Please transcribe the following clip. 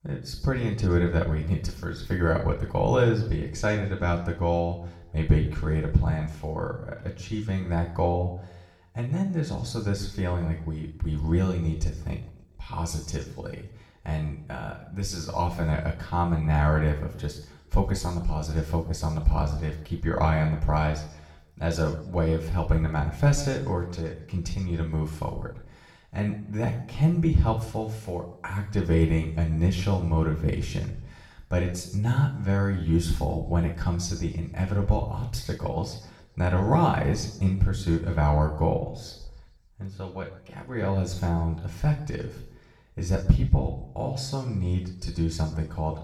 it's pretty intuitive that we need to first figure out what the goal is, be excited about the goal, maybe create a plan for achieving that goal. And then there's also this feeling like we, we really need to think positively. And uh, this is often a common narrative of just focus on the positive, focus on the positive, keep your eye on the prize as a way of helping to manifest it or to continue to move forward. And that can be helpful for activating initial motivation, but it's not very useful when it comes to the inevitable obstacles that arise in pursuit of our goals. And so, what Gabrielle has found effective is that people. Also, need to do something called